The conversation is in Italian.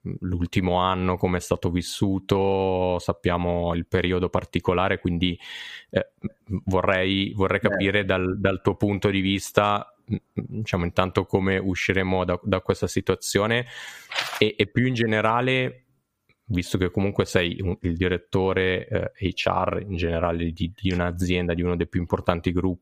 l'ultimo anno come è stato vissuto, sappiamo il periodo particolare, quindi eh, vorrei, vorrei capire dal-, dal tuo punto di vista, mh, diciamo intanto come usciremo da, da questa situazione e-, e più in generale visto che comunque sei il direttore eh, HR in generale di, di un'azienda, di uno dei più importanti